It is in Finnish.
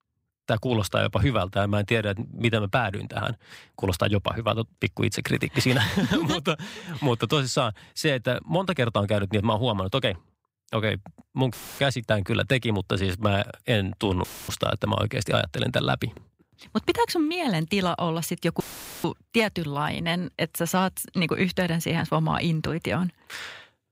tämä kuulostaa jopa hyvältä ja mä en tiedä, mitä mä päädyin tähän, kuulostaa jopa hyvältä, pikku itsekritiikki siinä, mutta, mutta, tosissaan se, että monta kertaa on käynyt niin, että mä oon huomannut, että okei, Okei, mun käsitään kyllä teki, mutta siis mä en tunnusta, että mä oikeasti ajattelin tätä läpi. Mutta pitääkö sun tila olla sitten joku tietynlainen, että sä saat niinku yhteyden siihen omaan intuitioon?